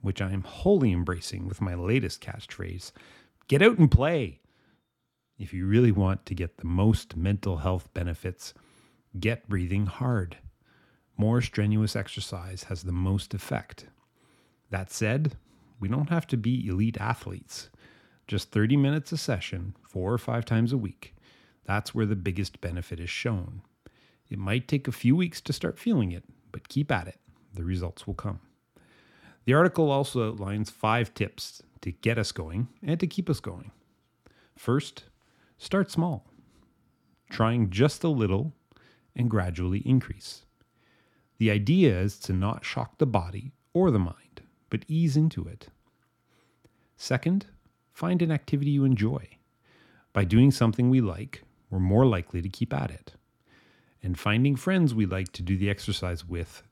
which I am wholly embracing with my latest catchphrase get out and play! If you really want to get the most mental health benefits, get breathing hard. More strenuous exercise has the most effect. That said, we don't have to be elite athletes. Just 30 minutes a session, four or five times a week. That's where the biggest benefit is shown. It might take a few weeks to start feeling it, but keep at it. The results will come. The article also outlines five tips to get us going and to keep us going. First, start small, trying just a little and gradually increase. The idea is to not shock the body or the mind, but ease into it. Second, Find an activity you enjoy. By doing something we like, we're more likely to keep at it. And finding friends we like to do the exercise with